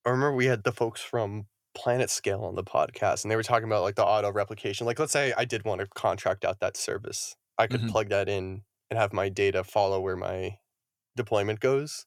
remember we had the folks from planet scale on the podcast and they were talking about like the auto replication like let's say i did want to contract out that service i could mm-hmm. plug that in and have my data follow where my deployment goes